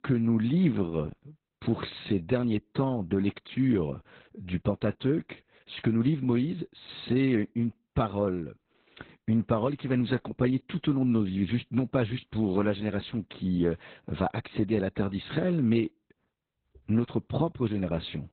que nous livre pour ces derniers temps de lecture du pentateuque ce que nous livre moïse c'est une parole une parole qui va nous accompagner tout au long de nos vies juste, non pas juste pour la génération qui va accéder à la terre d'israël mais notre propre génération